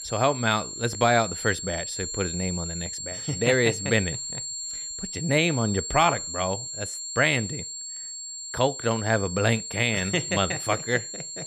So help him out. Let's buy out the first batch, so he put his name on the next batch. Darius Bennett, put your name on your product, bro. That's branding. Coke don't have a blank can, motherfucker.